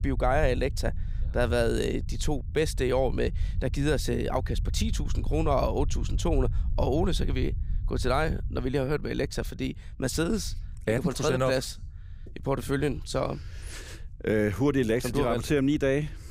Biogeia og Elekta, der har været øh, de to bedste i år, med, der giver givet os øh, afkast på 10.000 kroner og 8.200. Og Ole, så kan vi gå til dig, når vi lige har hørt med Elekta, fordi Mercedes er på tredje plads i porteføljen. så. Uh, Hurtigt lagt, de rapporterer om alt... ni dage,